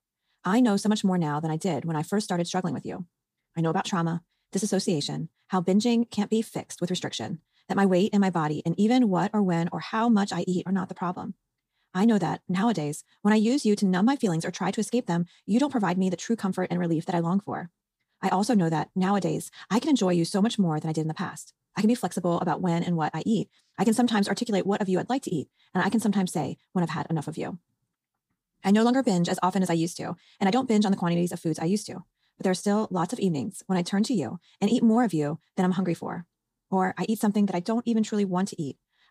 I know so much more now than I did when I first started struggling with you. I know about trauma, disassociation, how binging can't be fixed with restriction. That my weight and my body, and even what or when or how much I eat, are not the problem. I know that nowadays, when I use you to numb my feelings or try to escape them, you don't provide me the true comfort and relief that I long for. I also know that nowadays, I can enjoy you so much more than I did in the past. I can be flexible about when and what I eat. I can sometimes articulate what of you I'd like to eat. And I can sometimes say when I've had enough of you. I no longer binge as often as I used to, and I don't binge on the quantities of foods I used to. But there are still lots of evenings when I turn to you and eat more of you than I'm hungry for, or I eat something that I don't even truly want to eat.